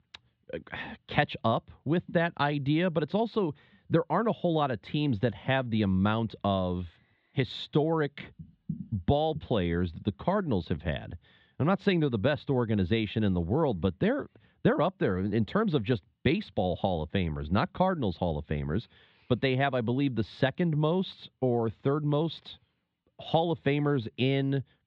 catch up with that idea but it's also there aren't a whole lot of teams that have the amount of historic ball players that the cardinals have had i'm not saying they're the best organization in the world but they're they're up there in terms of just baseball Hall of Famers, not Cardinals Hall of Famers, but they have, I believe, the second most or third most Hall of Famers in